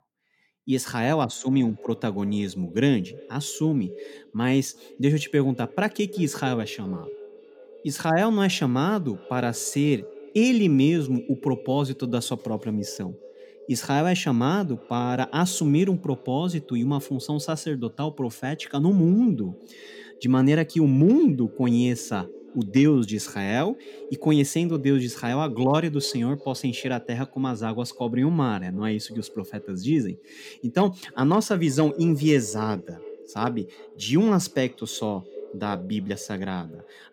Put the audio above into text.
Israel assume um protagonismo grande, assume, mas deixa eu te perguntar para que que Israel é chamado? Israel não é chamado para ser ele mesmo o propósito da sua própria missão. Israel é chamado para assumir um propósito e uma função sacerdotal profética no mundo de maneira que o mundo conheça o Deus de Israel, e conhecendo o Deus de Israel, a glória do Senhor possa encher a terra como as águas cobrem o mar, né? não é isso que os profetas dizem. Então, a nossa visão enviesada, sabe, de um aspecto só da Bíblia Sagrada,